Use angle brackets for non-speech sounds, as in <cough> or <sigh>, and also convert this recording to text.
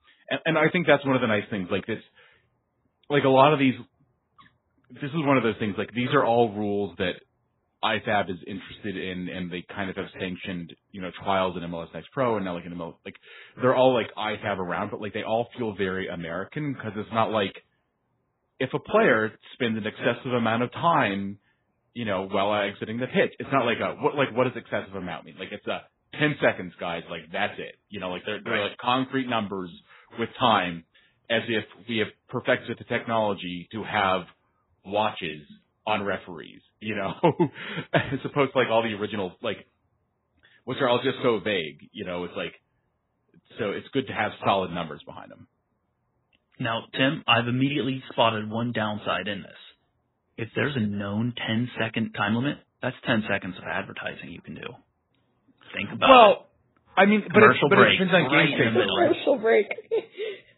and, and i think that's one of the nice things like it's like a lot of these, this is one of those things. Like these are all rules that IFAB is interested in, and they kind of have sanctioned you know trials in MLS Next Pro, and now like in ML, like they're all like IFAB around. But like they all feel very American because it's not like if a player spends an excessive amount of time, you know, while exiting the pitch, it's not like a what like what does excessive amount mean? Like it's a ten seconds, guys. Like that's it, you know. Like they're they're right. like concrete numbers with time. As if we have perfected the technology to have watches on referees, you know, <laughs> as opposed to like all the original like, which are all just so vague, you know. It's like, so it's good to have solid numbers behind them. Now, Tim, I've immediately spotted one downside in this. If there's a known 10 second time limit, that's ten seconds of advertising you can do. Think about. Well, it. I mean, but it, break. but it depends on right game right state. In the Commercial break. <laughs>